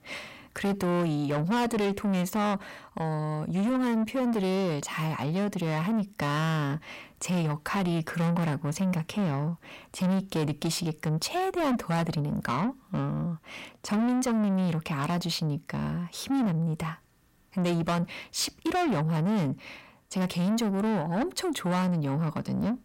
그래도 이 영화들을 통해서 어 유용한 표현들을 잘 알려 드려야 하니까 제 역할이 그런 거라고 생각해요. 재미있게 느끼시게끔 최대한 도와드리는 거. 어, 정민정 님이 이렇게 알아 주시니까 힘이 납니다. 근데 이번 11월 영화는 제가 개인적으로 엄청 좋아하는 영화거든요.